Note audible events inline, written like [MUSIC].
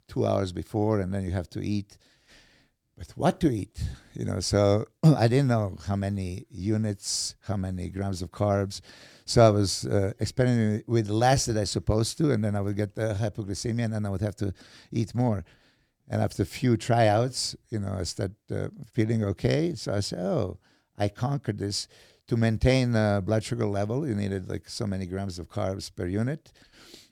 two hours before and then you have to eat but what to eat you know so [COUGHS] i didn't know how many units how many grams of carbs so i was uh, experimenting with less than i supposed to and then i would get the hypoglycemia and then i would have to eat more and after a few tryouts, you know, I started uh, feeling okay. So I said, oh, I conquered this. To maintain uh, blood sugar level, you needed like so many grams of carbs per unit.